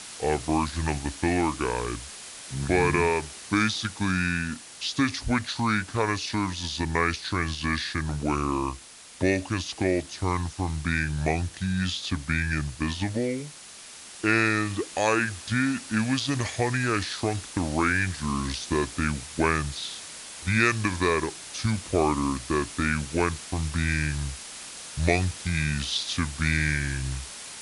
uh, version of the filler guide Mm-hmm. But uh, basically, Stitch Witchery kind of serves as a nice transition where Bulk and Skull turn from being monkeys to being invisible. And I did, it was in Honey, I Shrunk the Rangers that they went, the end of that two parter, that they went from being monkeys to being